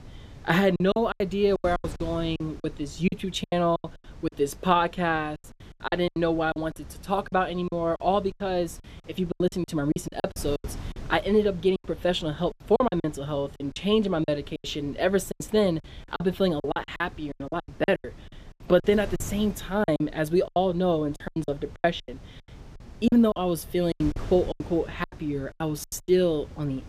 i had no idea where i was going with this youtube channel with this podcast i didn't know what i wanted to talk about anymore all because if you've been listening to my recent episodes i ended up getting professional help for my mental health and changing my medication ever since then i've been feeling a lot happier and a lot better but then at the same time as we all know in terms of depression even though I was feeling quote unquote happier, I was still on the